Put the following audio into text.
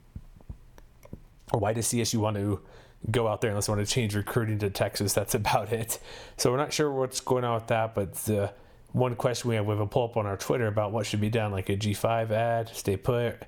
or why does CSU want to go out there unless they want to change recruiting to Texas? That's about it. So we're not sure what's going on with that. But the one question we have, we have a pull up on our Twitter about what should be done, like a G5 ad, stay put,